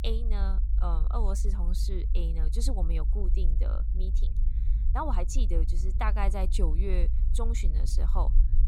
A 呢，嗯、呃，俄罗斯同事 A 呢，就是我们有固定的 meeting，、嗯、然后我还记得就是大概在九月中旬的时候